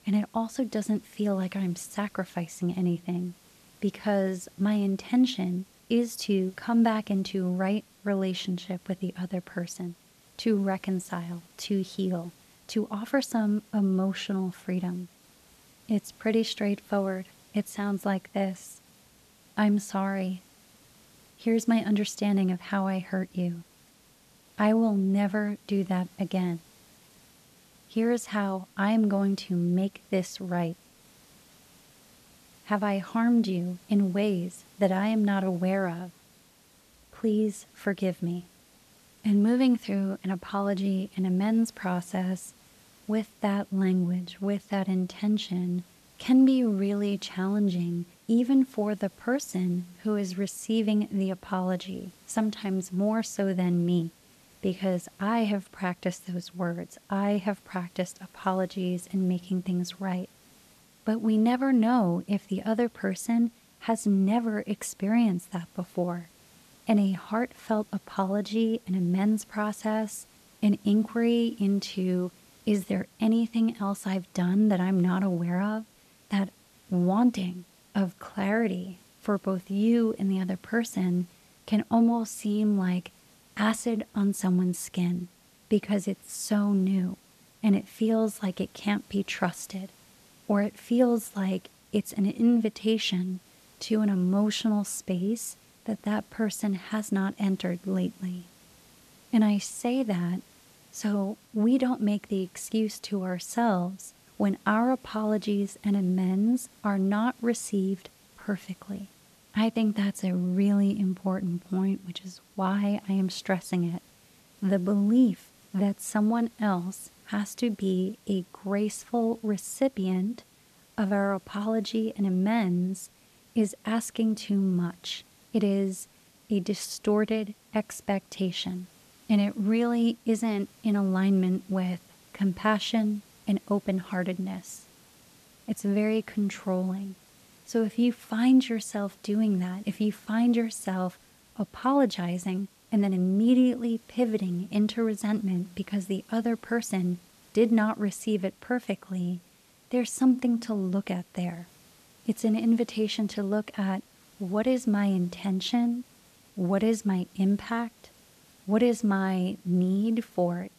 And it also doesn't feel like I'm sacrificing anything because my intention is to come back into right relationship with the other person to reconcile to heal to offer some emotional freedom it's pretty straightforward it sounds like this i'm sorry here's my understanding of how i hurt you i will never do that again here is how i am going to make this right have I harmed you in ways that I am not aware of? Please forgive me. And moving through an apology and amends process with that language, with that intention, can be really challenging, even for the person who is receiving the apology, sometimes more so than me, because I have practiced those words. I have practiced apologies and making things right. But we never know if the other person has never experienced that before. And a heartfelt apology, an amends process, an inquiry into is there anything else I've done that I'm not aware of? That wanting of clarity for both you and the other person can almost seem like acid on someone's skin because it's so new and it feels like it can't be trusted. Or it feels like it's an invitation to an emotional space that that person has not entered lately. And I say that so we don't make the excuse to ourselves when our apologies and amends are not received perfectly. I think that's a really important point, which is why I am stressing it. The belief. That someone else has to be a graceful recipient of our apology and amends is asking too much. It is a distorted expectation. And it really isn't in alignment with compassion and open heartedness. It's very controlling. So if you find yourself doing that, if you find yourself apologizing, and then immediately pivoting into resentment because the other person did not receive it perfectly, there's something to look at there. It's an invitation to look at what is my intention? What is my impact? What is my need for